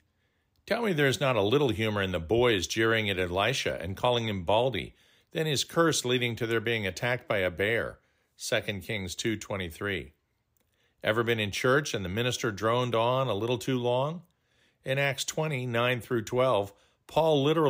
Tell me there's not a little humor in the boys jeering at Elisha and calling him baldy, then his curse leading to their being attacked by a bear, 2 Kings 2.23. Ever been in church and the minister droned on a little too long? In Acts 20, 9-12, Paul